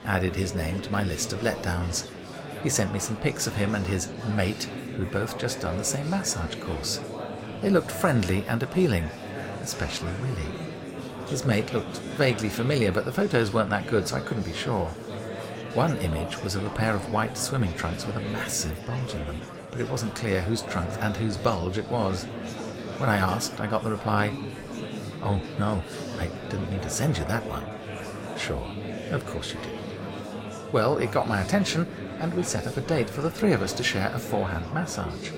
added his name to my list of letdowns. He sent me some pics of him and his mate, who'd both just done the same massage course. They looked friendly and appealing, especially Willie. His mate looked vaguely familiar, but the photos weren't that good, so I couldn't be sure. One image was of a pair of white swimming trunks with a massive bulge in them, but it wasn't clear whose trunks and whose bulge it was. When I asked, I got the reply, Oh, no, I didn't mean to send you that one. Sure, of course you didn't. Well, it got my attention, and we set up a date for the three of us to share a forehand massage.